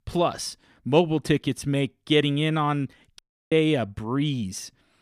plus mobile tickets make getting in on game day a breeze